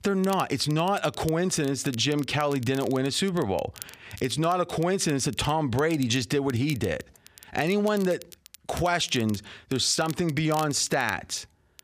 they're not. It's not a coincidence that Jim Kelly didn't win a Super Bowl. It's not a coincidence that Tom Brady just did what he did. Anyone that questions there's something beyond stats,